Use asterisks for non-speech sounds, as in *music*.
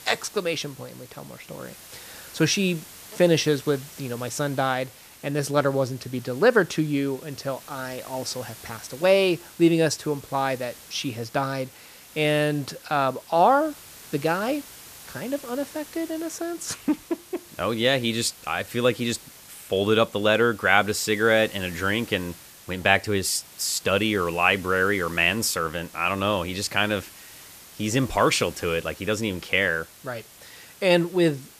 exclamation point, and we tell more story. So she. Finishes with you know my son died and this letter wasn't to be delivered to you until I also have passed away, leaving us to imply that she has died. And um, are the guy kind of unaffected in a sense? *laughs* oh yeah, he just—I feel like he just folded up the letter, grabbed a cigarette and a drink, and went back to his study or library or manservant. I don't know. He just kind of—he's impartial to it. Like he doesn't even care, right? And with